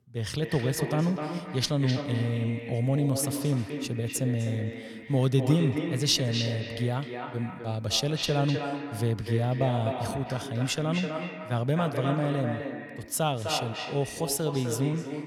הורס אותנו. יש לנו הורמונים נוספים שבעצם מעודדים איזשהם פגיעה בשלט שלנו ופגיעה באיכות החיים שלנו, והרבה מהדברים האלה הם תוצר של או חוסר באיזון,